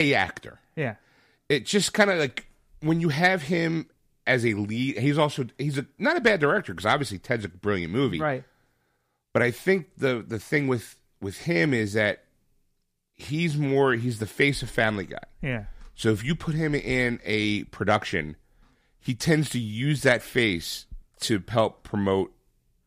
actor. Yeah. It just kind of like when you have him as a lead. He's also he's a, not a bad director because obviously Ted's a brilliant movie. Right but i think the, the thing with, with him is that he's more he's the face of family guy yeah so if you put him in a production he tends to use that face to help promote